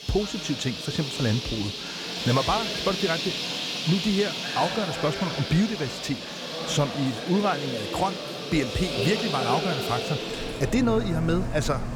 positive ting, f.eks. For, eksempel for landbruget. Lad mig bare spørge dig direkte. Nu de her afgørende spørgsmål om biodiversitet, som i udregningen af grønt BNP virkelig var en afgørende faktor. Er det noget, I har med? Altså